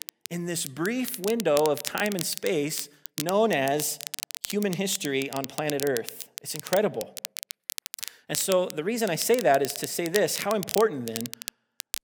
in this brief window of time and space known as human history on planet Earth. It's incredible. And so the reason I say that is to say this how important then